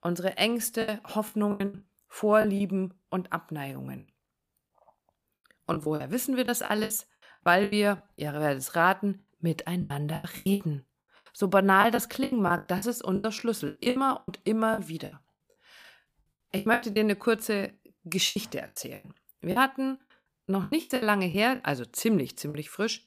unsere Ängste, Hoffnungen, Vorlieben und Abneigungen. Und woher wissen wir das alles? Weil wir, ihr werdet es raten, miteinander reden. So banal das klingen mag, das ist unser Schlüssel. Immer und immer wieder. Ich möchte dir eine kurze Geschichte erzählen. Wir hatten noch nicht sehr lange her, also ziemlich, ziemlich frisch,